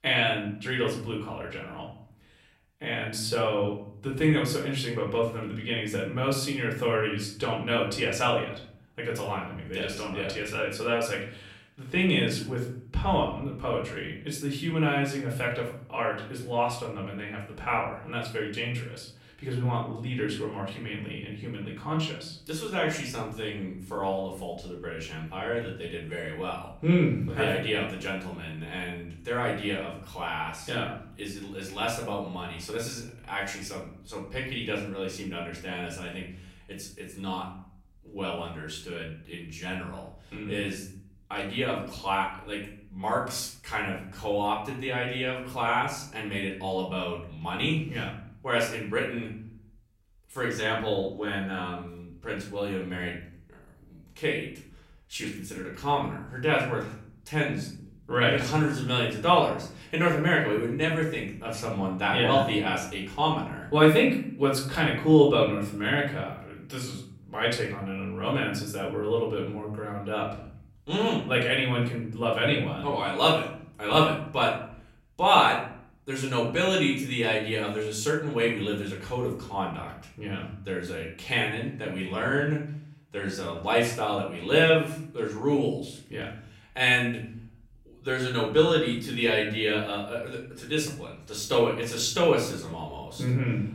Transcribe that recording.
and Dridle is a blue collar general and so the thing that was so interesting about both of them at the beginning is that most senior authorities don't know T.S. Eliot. Like, that's a line they make. They yes, just don't yeah. know like T.S. Eliot. So, that was like the thing is with poem, the poetry, it's the humanizing effect of art is lost on them and they have the power. And that's very dangerous because we want leaders who are more humanely and humanly conscious. This was actually something for all the fault of the British Empire that they did very well. Mm, the have- idea of the gentleman and their idea of class. Yeah is it is less about money. So this is actually some so Piketty doesn't really seem to understand this and I think it's it's not well understood in general mm-hmm. is idea of class like Marx kind of co-opted the idea of class and made it all about money. Yeah. Whereas in Britain for example when um, Prince William married Kate, she was considered a commoner. Her dad's worth tens Right. Even hundreds of millions of dollars. In North America, we would never think of someone that yeah. wealthy as a commoner. Well, I think what's kinda cool about North America, this is my take on it on romance, is that we're a little bit more ground up. Mm. Like anyone can love anyone. Oh, I love it. I love it. But but there's a nobility to the idea of there's a certain way we live, there's a code of conduct. Yeah. There's a canon that we learn, there's a lifestyle that we live, there's rules. Yeah. And there's a nobility to the idea uh, uh, to discipline the stoic. It's a stoicism almost. Mm-hmm.